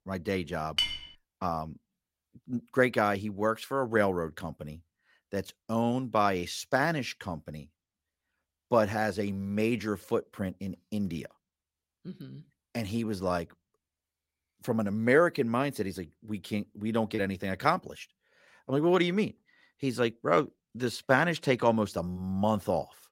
my day job, um, great guy. He works for a railroad company that's owned by a Spanish company, but has a major footprint in India. Mm-hmm. And he was like, from an American mindset, he's like, We can't we don't get anything accomplished. I'm like, Well, what do you mean? He's like, bro, the Spanish take almost a month off.